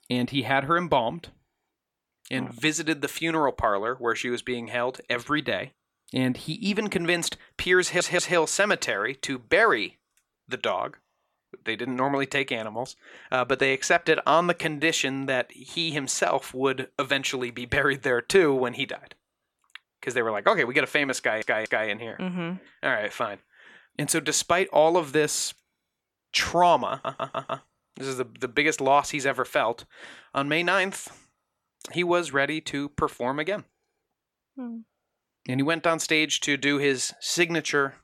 And he had her embalmed and visited the funeral parlor where she was being held every day. And he even convinced Piers Hill Cemetery to bury the dog. They didn't normally take animals, uh, but they accepted on the condition that he himself would eventually be buried there too when he died. Because they were like, okay, we got a famous guy in here. Mm-hmm. All right, fine. And so, despite all of this trauma, this is the, the biggest loss he's ever felt. On May 9th, he was ready to perform again. Mm. And he went on stage to do his signature